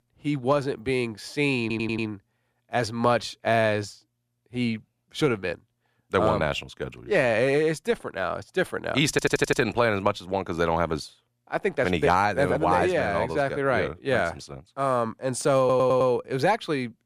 he wasn't being seen as much as he should have been. They're um, national schedule. Yeah, know. it's different now. It's different now. East didn't play in as much as one because they don't have as many guys. Yeah, exactly guys. right. Yeah. yeah. Um, and so it was actually